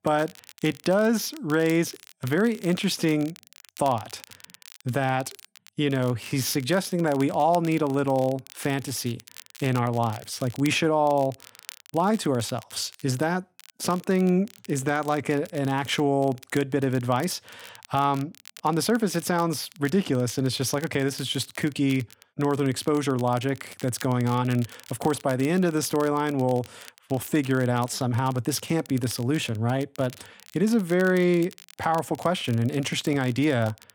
but it does raise a very interesting thought that you know, he's suggesting that we all need a little fantasy in our lives. Like we should all lie to ourselves. Is that Something is that like a, an actual good bit of advice? Um, on the surface, it sounds ridiculous, and it's just like, okay, this is just kooky northern exposure logic that's going on. And of course, by the end of the storyline, we'll we'll figure it out somehow. But this can't be the solution, right? But it is a very powerful question, an interesting idea